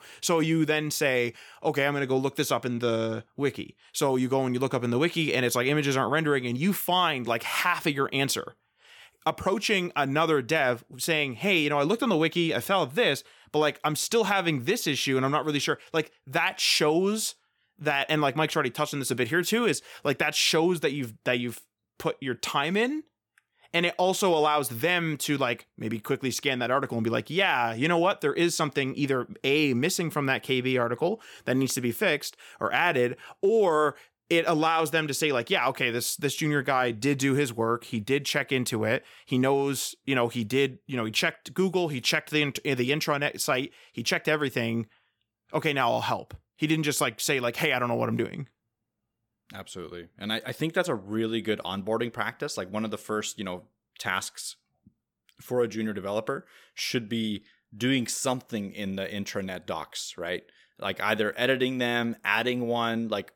So you then say, okay, I'm going to go look this up in the wiki. So you go and you look up in the wiki and it's like images aren't rendering and you find like half of your answer. Approaching another dev saying, hey, you know, I looked on the wiki, I found this, but like I'm still having this issue and I'm not really sure. Like that shows. That and like Mike's already touched on this a bit here too is like that shows that you've that you've put your time in, and it also allows them to like maybe quickly scan that article and be like, yeah, you know what, there is something either a missing from that KV article that needs to be fixed or added, or it allows them to say like, yeah, okay, this this junior guy did do his work, he did check into it, he knows, you know, he did, you know, he checked Google, he checked the the intranet site, he checked everything. Okay, now I'll help. He didn't just like say like, hey, I don't know what I'm doing. Absolutely. And I, I think that's a really good onboarding practice. Like one of the first, you know, tasks for a junior developer should be doing something in the intranet docs, right? Like either editing them, adding one, like,